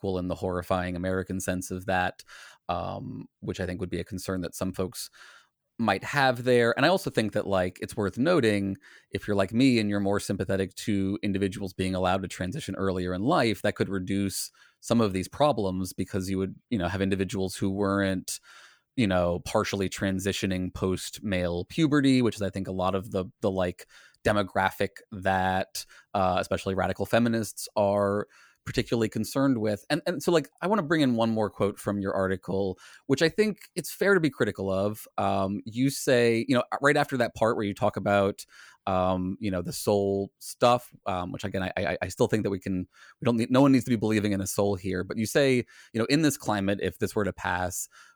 in the horrifying American sense of that, um, which I think would be a concern that some folks might have there, and I also think that like it's worth noting if you're like me and you're more sympathetic to individuals being allowed to transition earlier in life, that could reduce some of these problems because you would you know have individuals who weren't you know partially transitioning post male puberty, which is I think a lot of the the like Demographic that uh, especially radical feminists are particularly concerned with, and and so like I want to bring in one more quote from your article, which I think it 's fair to be critical of. Um, you say you know right after that part where you talk about um, you know the soul stuff, um, which again I, I, I still think that we can we don 't need no one needs to be believing in a soul here, but you say you know in this climate, if this were to pass,